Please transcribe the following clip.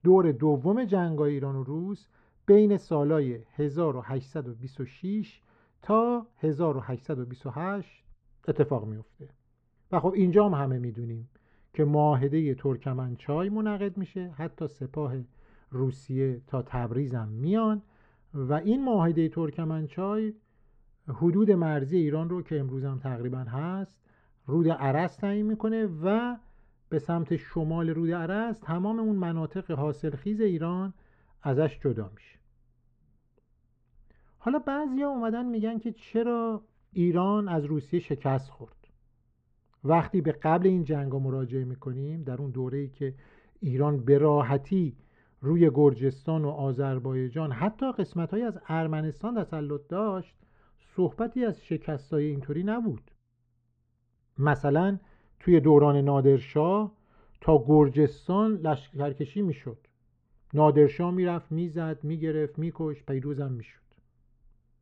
دور دوم جنگ ایران و روس بین سالای 1826 تا 1828 اتفاق میفته و خب اینجا هم همه میدونیم که معاهده ترکمنچای چای منقد میشه حتی سپاه روسیه تا تبریز هم میان و این معاهده ترکمنچای حدود مرزی ایران رو که امروز هم تقریبا هست رود عرس تعیین میکنه و به سمت شمال رود عرز تمام اون مناطق حاصلخیز ایران ازش جدا میشه حالا بعضی اومدن میگن که چرا ایران از روسیه شکست خورد وقتی به قبل این جنگ مراجعه میکنیم در اون دوره که ایران براحتی روی گرجستان و آذربایجان حتی قسمت از ارمنستان تسلط دا داشت صحبتی از شکست های اینطوری نبود مثلا توی دوران نادرشاه تا گرجستان لشکرکشی میشد نادرشاه میرفت میزد میگرفت میکش پیروزم میشد